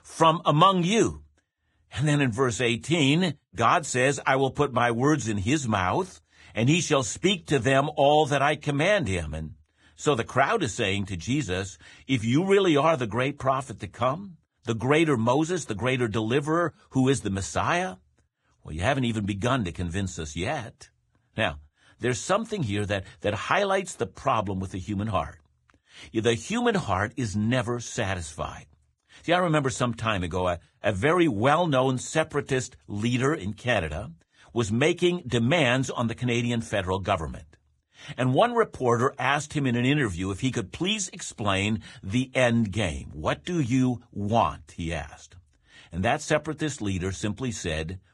from among you. And then in verse 18, God says, I will put my words in his mouth, and he shall speak to them all that I command him. And so the crowd is saying to Jesus, If you really are the great prophet to come, the greater Moses, the greater deliverer who is the Messiah, well, you haven't even begun to convince us yet. Now, there's something here that, that highlights the problem with the human heart. The human heart is never satisfied see i remember some time ago a, a very well-known separatist leader in canada was making demands on the canadian federal government and one reporter asked him in an interview if he could please explain the end game what do you want he asked and that separatist leader simply said